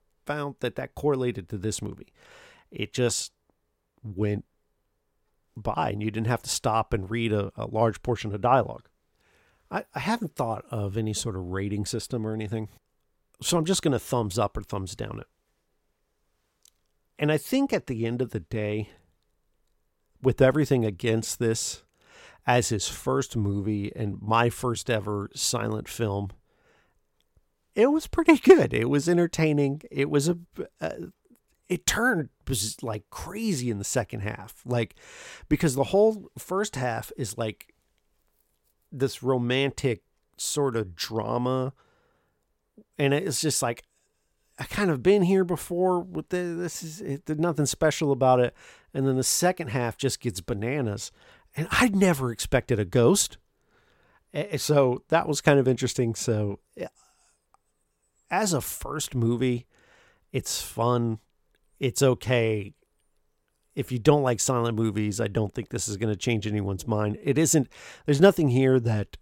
found that that correlated to this movie. It just went. By and you didn't have to stop and read a, a large portion of dialogue. I, I haven't thought of any sort of rating system or anything, so I'm just going to thumbs up or thumbs down it. And I think at the end of the day, with everything against this as his first movie and my first ever silent film, it was pretty good. It was entertaining. It was a, a it turned it was like crazy in the second half like because the whole first half is like this romantic sort of drama and it's just like i kind of been here before with the, this is it did nothing special about it and then the second half just gets bananas and i'd never expected a ghost and so that was kind of interesting so yeah. as a first movie it's fun it's okay. If you don't like silent movies, I don't think this is going to change anyone's mind. It isn't, there's nothing here that